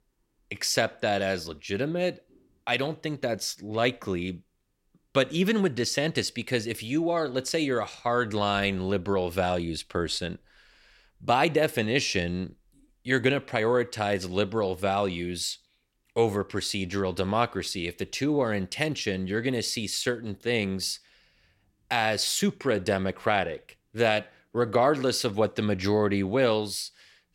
accept that as legitimate i don't think that's likely but even with DeSantis, because if you are, let's say you're a hardline liberal values person, by definition, you're going to prioritize liberal values over procedural democracy. If the two are in tension, you're going to see certain things as supra democratic, that regardless of what the majority wills,